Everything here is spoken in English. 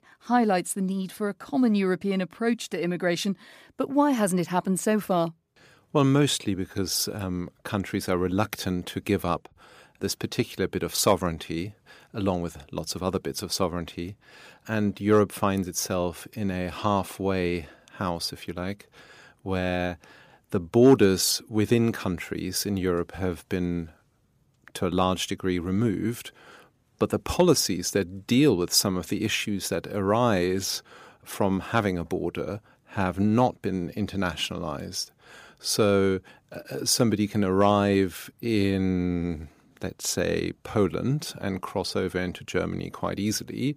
highlights the need for a common European approach to immigration, but why hasn't it happened so far? Well, mostly because um, countries are reluctant to give up this particular bit of sovereignty, along with lots of other bits of sovereignty, and Europe finds itself in a halfway house, if you like. Where the borders within countries in Europe have been to a large degree removed, but the policies that deal with some of the issues that arise from having a border have not been internationalized. So uh, somebody can arrive in, let's say, Poland and cross over into Germany quite easily,